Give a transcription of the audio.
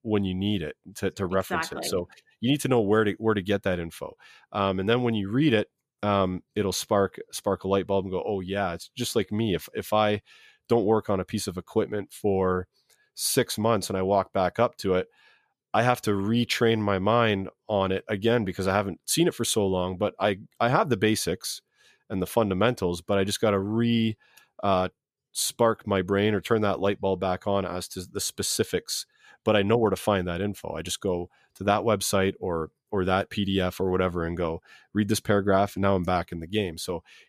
when you need it to, to exactly. reference it. So you need to know where to where to get that info. Um, and then when you read it, um, it'll spark spark a light bulb and go, "Oh yeah, it's just like me." If if I don't work on a piece of equipment for six months and I walk back up to it, I have to retrain my mind on it again because I haven't seen it for so long. But I I have the basics and the fundamentals, but I just got to re uh, spark my brain or turn that light bulb back on as to the specifics. But I know where to find that info. I just go to that website or, or that PDF or whatever and go read this paragraph. And now I'm back in the game. So